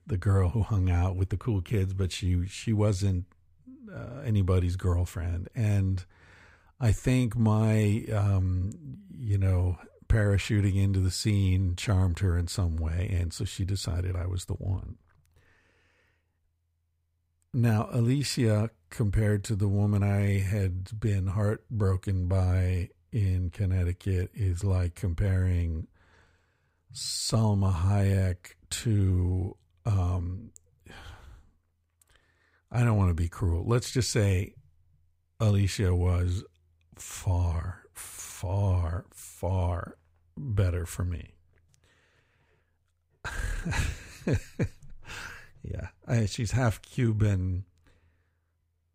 the girl who hung out with the cool kids but she she wasn't uh, anybody's girlfriend and I think my, um, you know, parachuting into the scene charmed her in some way. And so she decided I was the one. Now, Alicia, compared to the woman I had been heartbroken by in Connecticut, is like comparing Salma Hayek to. Um, I don't want to be cruel. Let's just say Alicia was far, far, far better for me. yeah. I, she's half Cuban,